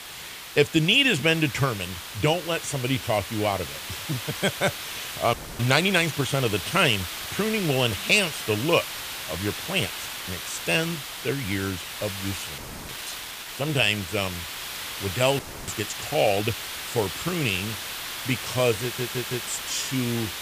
If the need has been determined, don't let somebody talk you out of it. um, 99% of the time pruning will enhance the look of your plants and extend their years of usefulness. Sometimes, um, Waddell's gets called for pruning because it's too